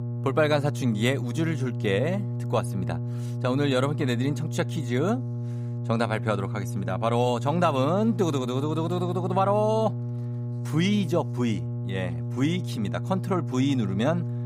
볼빨간 사춘기의 우주를 줄게. 듣고 왔습니다. 자, 오늘 여러분께 내드린 청취자 퀴즈. 정답 발표하도록 하겠습니다. 바로 정답은 뚜구두구두구두구두구두구두 바로 V죠, V. 예, V키입니다. 컨트롤 V 누르면